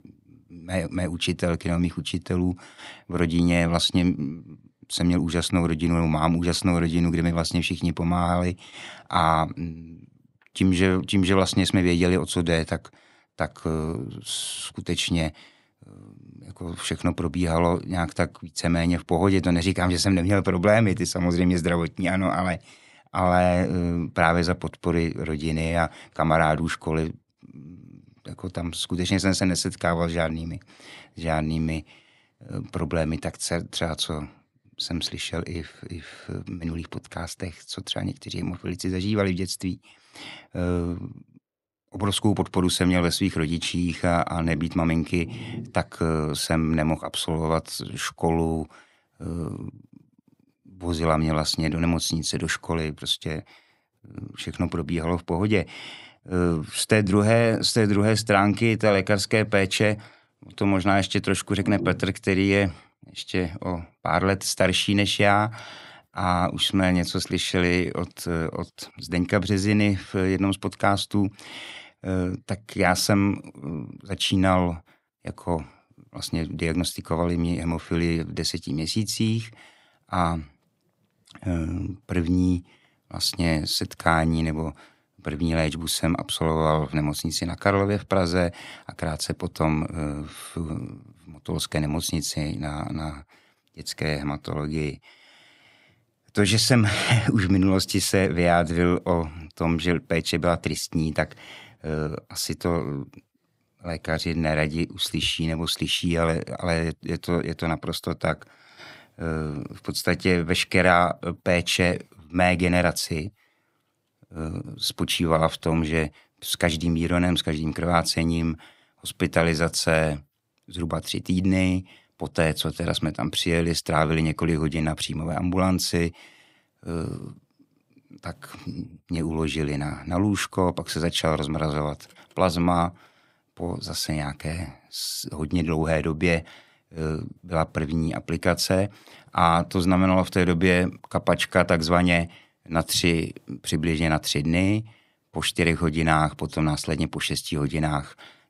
mé, mé učitelky, nebo mých učitelů v rodině. Vlastně jsem měl úžasnou rodinu, nebo mám úžasnou rodinu, kde mi vlastně všichni pomáhali. A tím, že, tím, že vlastně jsme věděli, o co jde, tak, tak skutečně jako všechno probíhalo nějak tak víceméně v pohodě. To neříkám, že jsem neměl problémy, ty samozřejmě zdravotní, ano, ale, ale právě za podpory rodiny a kamarádů školy, jako tam skutečně jsem se nesetkával s žádnými, žádnými problémy, tak třeba, co jsem slyšel i v, i v minulých podcastech, co třeba někteří mohli zažívali v dětství, Obrovskou podporu jsem měl ve svých rodičích a, a nebýt maminky, tak jsem nemohl absolvovat školu. Vozila mě vlastně do nemocnice, do školy, prostě všechno probíhalo v pohodě. Z té, druhé, z té druhé, stránky, té lékařské péče, to možná ještě trošku řekne Petr, který je ještě o pár let starší než já, a už jsme něco slyšeli od, od Zdeňka Březiny v jednom z podcastů. Tak já jsem začínal jako vlastně diagnostikovali mi hemofily v deseti měsících a první vlastně setkání nebo první léčbu jsem absolvoval v nemocnici na Karlově v Praze a krátce potom v motolské nemocnici na, na dětské hematologii. To, že jsem už v minulosti se vyjádřil o tom, že péče byla tristní, tak... Asi to lékaři neradi uslyší nebo slyší, ale, ale je, to, je to naprosto tak. V podstatě veškerá péče v mé generaci spočívala v tom, že s každým ironem, s každým krvácením, hospitalizace zhruba tři týdny, poté co teda jsme tam přijeli, strávili několik hodin na příjmové ambulanci tak mě uložili na, na lůžko, pak se začal rozmrazovat plazma. Po zase nějaké hodně dlouhé době byla první aplikace a to znamenalo v té době kapačka takzvaně na tři, přibližně na tři dny, po čtyřech hodinách, potom následně po šesti hodinách